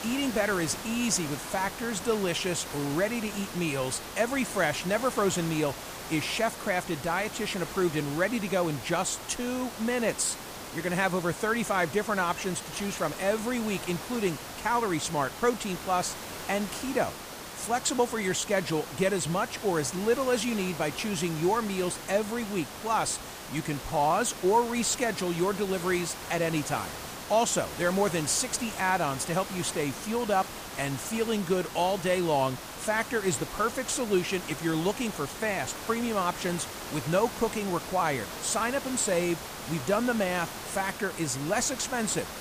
Eating better is easy with factors, delicious, ready to eat meals. Every fresh, never frozen meal is chef crafted, dietitian approved, and ready to go in just two minutes. You're going to have over 35 different options to choose from every week, including Calorie Smart, Protein Plus, and Keto. Flexible for your schedule, get as much or as little as you need by choosing your meals every week. Plus, you can pause or reschedule your deliveries at any time. Also, there are more than 60 add ons to help you stay fueled up and feeling good all day long. Factor is the perfect solution if you're looking for fast, premium options with no cooking required. Sign up and save. We've done the math. Factor is less expensive